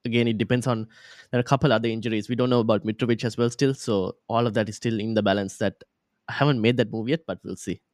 again, it depends on there are a couple other injuries we don't know about Mitrovic as well still. So all of that is still in the balance. That I haven't made that move yet, but we'll see.